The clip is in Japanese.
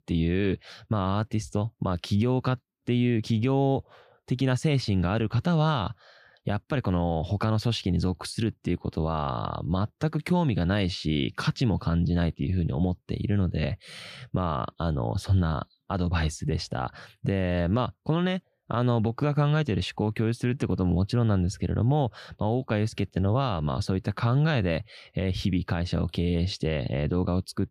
ていう、まあアーティスト、まあ企業家っていう企業的な精神がある方は、やっぱりこの他の組織に属するっていうことは全く興味がないし価値も感じないっていうふうに思っているので、まああの、そんなアドバイスでした。で、まあこのね、あの、僕が考えている思考を共有するってことももちろんなんですけれども、まあ、大川祐介っていうのは、まあそういった考えで、えー、日々会社を経営して、えー、動画を作